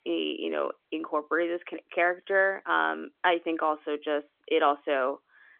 you know incorporated this character um I think also just it also